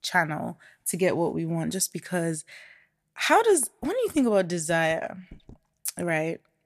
channel to get what we want just because how does when you think about desire right